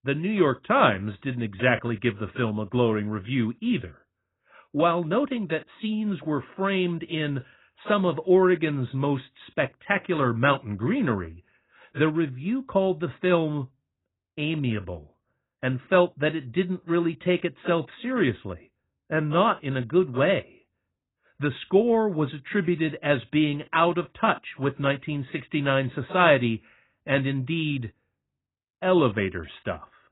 The New York Times didn't exactly give the film a glowing review either. While noting that scenes were framed in some of Oregon's most spectacular mountain greenery, the review called the film amiable and felt that it didn't really take itself seriously and not in a good way. The score was attributed as being out of touch with 1969 society and indeed elevator stuff